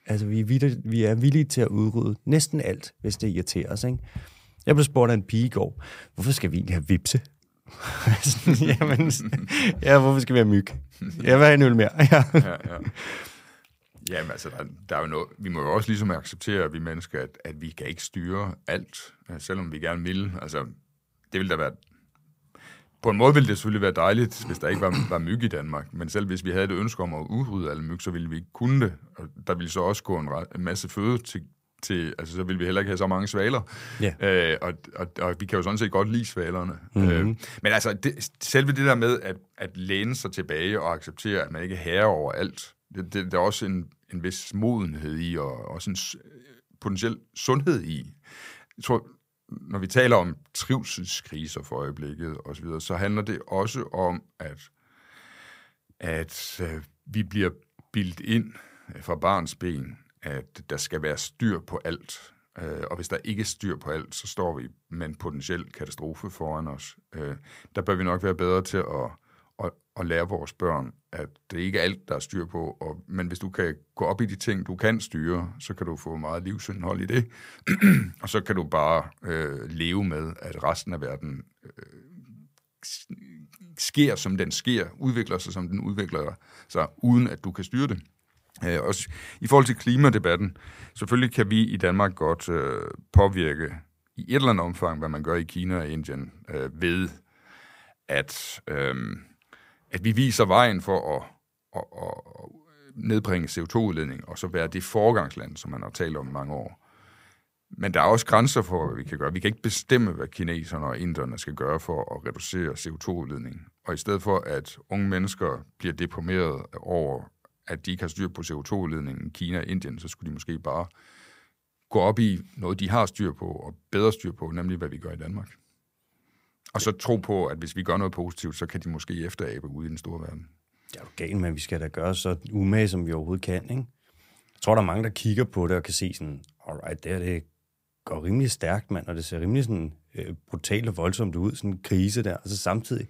Altså, vi er, videre, vi er villige til at udrydde næsten alt, hvis det irriterer os, ikke? Jeg blev spurgt af en pige i går, hvorfor skal vi egentlig have vipse? Jamen, ja, hvorfor skal vi have myg? Ja, hvad er jeg vil have en øl mere. ja, ja. Jamen, altså, der, der er jo noget, vi må jo også ligesom acceptere, at vi mennesker, at, at vi kan ikke styre alt, selvom vi gerne vil. Altså, det vil da være... På en måde ville det selvfølgelig være dejligt, hvis der ikke var, var myg i Danmark. Men selv hvis vi havde det ønske om at udrydde alle myg, så ville vi ikke kunne det. Og der ville så også gå en, re- en masse føde til, til... Altså, så ville vi heller ikke have så mange svaler. Yeah. Æ, og, og, og vi kan jo sådan set godt lide svalerne. Mm-hmm. Æ, men altså, det, selve det der med at, at læne sig tilbage og acceptere, at man ikke er her over alt, det, det, det er også en, en vis modenhed i, og også en potentiel sundhed i. Jeg tror... Når vi taler om trivselskriser for øjeblikket osv., så handler det også om, at, at vi bliver bildt ind fra barns ben, at der skal være styr på alt. Og hvis der ikke er styr på alt, så står vi med en potentiel katastrofe foran os. Der bør vi nok være bedre til at og lære vores børn, at det ikke er alt, der er styr på, og, men hvis du kan gå op i de ting, du kan styre, så kan du få meget livsundhold i det, og så kan du bare øh, leve med, at resten af verden øh, sker, som den sker, udvikler sig, som den udvikler sig, uden at du kan styre det. Også i forhold til klimadebatten. Selvfølgelig kan vi i Danmark godt øh, påvirke i et eller andet omfang, hvad man gør i Kina og Indien, øh, ved at øh, at vi viser vejen for at, at, at nedbringe co 2 udledning og så være det forgangsland, som man har talt om i mange år. Men der er også grænser for, hvad vi kan gøre. Vi kan ikke bestemme, hvad kineserne og inderne skal gøre for at reducere CO2-udledningen. Og i stedet for, at unge mennesker bliver deprimeret over, at de ikke har styr på CO2-udledningen i Kina og Indien, så skulle de måske bare gå op i noget, de har styr på, og bedre styr på, nemlig hvad vi gør i Danmark. Og så tro på, at hvis vi gør noget positivt, så kan de måske efterabe ude i den store verden. Det er jo galt, men vi skal da gøre så umage, som vi overhovedet kan. Ikke? Jeg tror, der er mange, der kigger på det og kan se, sådan, All right, det, det går rimelig stærkt, man og det ser rimelig sådan, øh, brutalt og voldsomt ud, sådan en krise der. Og så samtidig